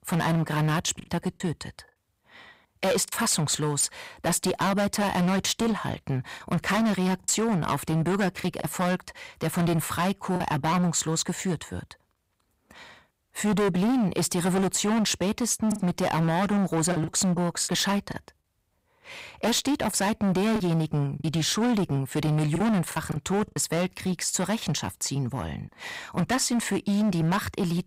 von einem Granatsplitter getötet. Er ist fassungslos, dass die Arbeiter erneut stillhalten und keine Reaktion auf den Bürgerkrieg erfolgt, der von den Freikorps erbarmungslos geführt wird. Für Döblin ist die Revolution spätestens mit der Ermordung Rosa Luxemburgs gescheitert. Er steht auf Seiten derjenigen, die die Schuldigen für den Millionenfachen Tod des Weltkriegs zur Rechenschaft ziehen wollen, und das sind für ihn die